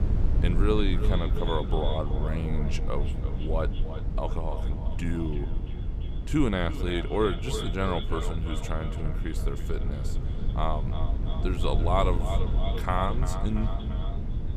and really kind of cover a broad range of what alcohol can do. To an athlete or just the general person who's trying to increase their fitness, um, there's a lot of cons in